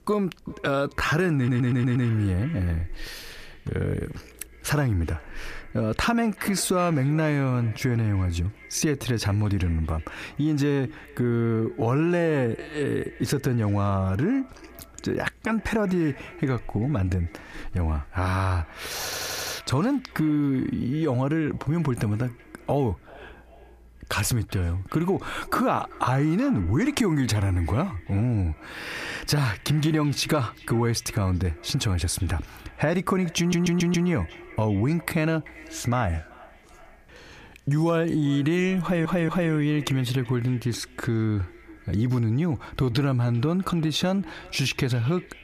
어, 다른 의미의, 예, 그, 사랑입니다. 어, 탐엔크스와 맥나이 주연의 영화죠. 시애틀의 잠못 이루는 밤. 이게 이제, 그, 원래 있었던 영화를 약간 패러디해 갖고 만든 영화. 아, 저는 그, 이 영화를 보면 볼 때마다, 어 가슴이 뛰어요. 그리고 그 아, 아이는 왜 이렇게 연기를 잘하는 거야? 오. 자, 김기령 씨가 그 OST 가운데 신청하셨습니다. 헤리코닉주니어 A Wink and a Smile. 6월 1일 화요일 김현철의 골든디스크 2부는요. 도드람 한돈, 컨디션, 주식회사 흑,